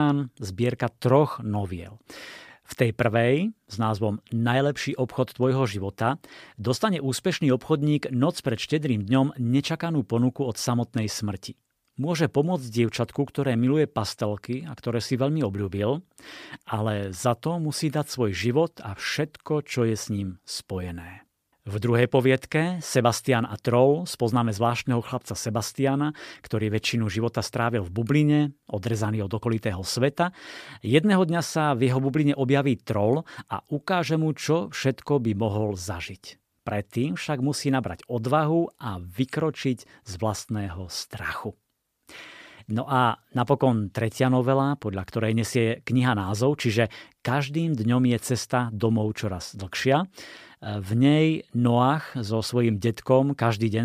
zbierka troch noviel. V tej prvej, s názvom Najlepší obchod tvojho života, dostane úspešný obchodník noc pred štedrým dňom nečakanú ponuku od samotnej smrti. Môže pomôcť dievčatku, ktoré miluje pastelky a ktoré si veľmi obľúbil, ale za to musí dať svoj život a všetko, čo je s ním spojené. V druhej poviedke Sebastian a troll spoznáme zvláštneho chlapca Sebastiana, ktorý väčšinu života strávil v bubline odrezaný od okolitého sveta. Jedného dňa sa v jeho bubline objaví troll a ukáže mu, čo všetko by mohol zažiť. Predtým však musí nabrať odvahu a vykročiť z vlastného strachu. No a napokon tretia novela, podľa ktorej nesie kniha názov, čiže každým dňom je cesta domov čoraz dlhšia. V nej Noah so svojím detkom každý